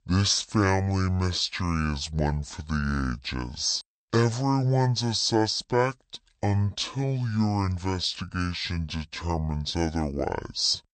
this family mystery is one for the ages. Everyone's a suspect until your investigation determines otherwise.